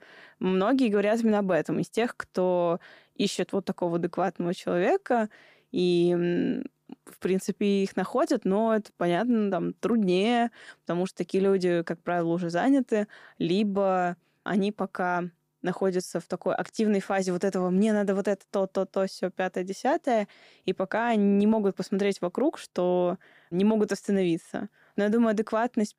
многие говорят именно об этом. Из тех, кто ищет вот такого адекватного человека, и в принципе их находят, но это, понятно, там труднее, потому что такие люди, как правило, уже заняты, либо они пока находятся в такой активной фазе вот этого «мне надо вот это, то, то, то, все пятое, десятое», и пока они не могут посмотреть вокруг, что не могут остановиться. Но я думаю,